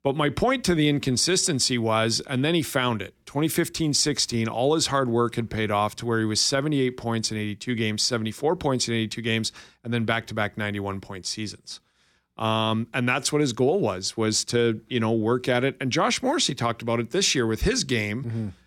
But my point to the inconsistency was, and then he found it 2015-16 all his hard work had paid off to where he was 78 points in 82 games, 74 points in 82 games and then back to back 91 point seasons um, And that's what his goal was was to you know work at it and Josh Morrissey talked about it this year with his game mm-hmm.